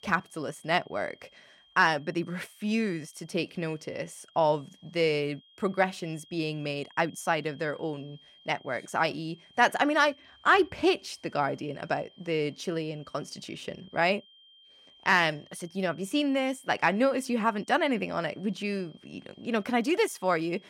capitalist network. Uh, but they refuse to take notice of the progressions being made outside of their own networks i.e that's i mean i i pitched the guardian about the chilean constitution right and um, i said you know have you seen this like i noticed you haven't done anything on it would you you know, you know can i do this for you